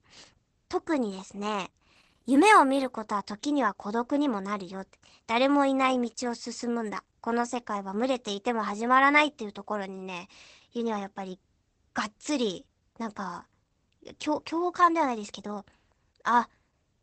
、特にですね、夢を見ることは時には孤独にもなるよ。誰もいない道を進むんだ。この世界は群れていても始まらないっていうところにね、ユニはやっぱり、がっつり、なんか、共,共感ではないですけど、あ